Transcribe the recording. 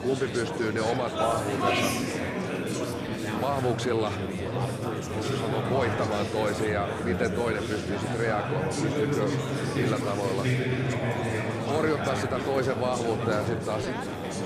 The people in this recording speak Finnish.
kumpi pystyy ne omat vahvuutensa vahvuuksilla, voisiko sanoa, voittamaan toisia ja miten toinen pystyy sitten reagoimaan, pystyykö millä tavoilla horjuttaa sitä toisen vahvuutta ja sitten taas